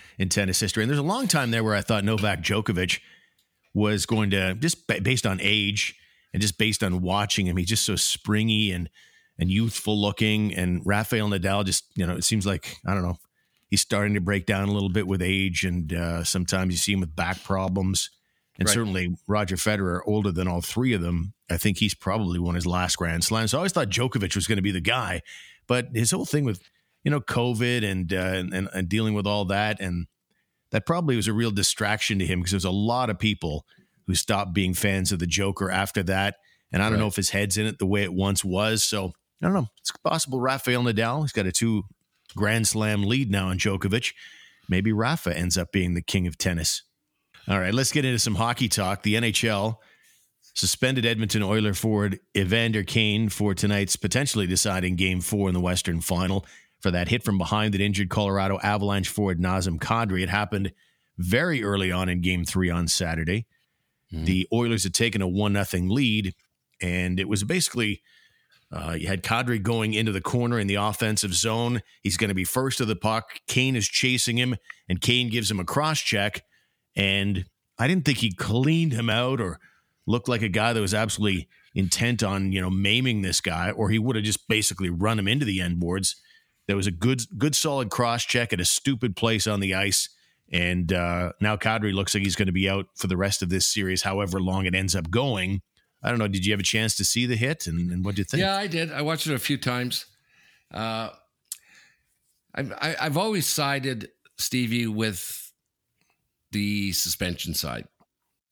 in tennis history. And there's a long time there where I thought Novak Djokovic was going to just based on age and just based on watching him, he's just so springy and and youthful looking. And Rafael Nadal, just you know, it seems like I don't know, he's starting to break down a little bit with age. And uh, sometimes you see him with back problems. And right. certainly Roger Federer, older than all three of them, I think he's probably won his last Grand Slam. So I always thought Djokovic was going to be the guy, but his whole thing with you know COVID and, uh, and, and dealing with all that and that probably was a real distraction to him because there's a lot of people who stopped being fans of the Joker after that. And I don't right. know if his head's in it the way it once was. So I don't know. It's possible Rafael Nadal he's got a two Grand Slam lead now on Djokovic. Maybe Rafa ends up being the king of tennis. All right, let's get into some hockey talk. The NHL suspended Edmonton Oiler forward, Evander Kane, for tonight's potentially deciding game four in the Western Final for that hit from behind that injured Colorado Avalanche forward, Nazem Kadri. It happened very early on in game three on Saturday. Hmm. The Oilers had taken a 1 0 lead, and it was basically uh, you had Kadri going into the corner in the offensive zone. He's going to be first of the puck. Kane is chasing him, and Kane gives him a cross check. And I didn't think he cleaned him out, or looked like a guy that was absolutely intent on, you know, maiming this guy, or he would have just basically run him into the end boards. There was a good, good, solid cross check at a stupid place on the ice, and uh, now Kadri looks like he's going to be out for the rest of this series, however long it ends up going. I don't know. Did you have a chance to see the hit, and, and what did you think? Yeah, I did. I watched it a few times. Uh, I, I, I've always sided Stevie with. The suspension side.